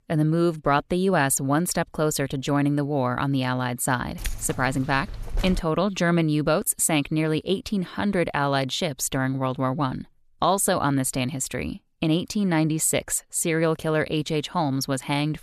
and the move brought the U.S. one step closer to joining the war on the Allied side. Surprising fact? In total, German U boats sank nearly 1,800 Allied ships during World War I. Also on this day in history, in 1896, serial killer H.H. Holmes was hanged